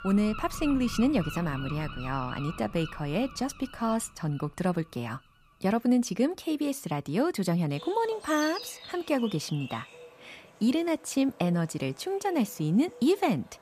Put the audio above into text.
오늘 팝스잉글리시는 여기서 마무리하고요. 아니타 베이커의 Just Because 전곡 들어볼게요. 여러분은 지금 KBS 라디오 조정현의 Good Morning Pops' 함께하고 계십니다. 이른 아침 에너지를 충전할 수 있는 이벤트.